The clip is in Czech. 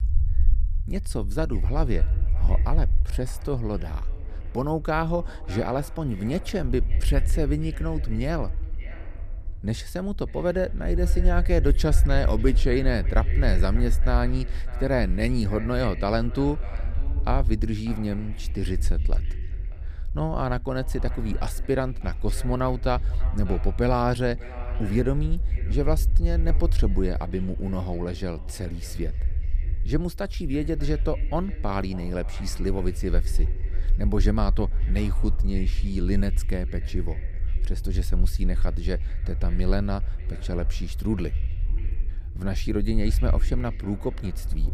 Něco vzadu v hlavě ho ale přesto hlodá. Ponouká ho, že alespoň v něčem by přece vyniknout měl. Než se mu to povede, najde si nějaké dočasné, obyčejné, trapné zaměstnání, které není hodno jeho talentu a vydrží v něm 40 let. No a nakonec si takový aspirant na kosmonauta nebo popiláře uvědomí, že vlastně nepotřebuje, aby mu u nohou ležel celý svět. Že mu stačí vědět, že to on pálí nejlepší slivovici ve Vsi. Nebo že má to nejchutnější linecké pečivo, přestože se musí nechat, že teta Milena peče lepší štrudly. V naší rodině jsme ovšem na průkopnictví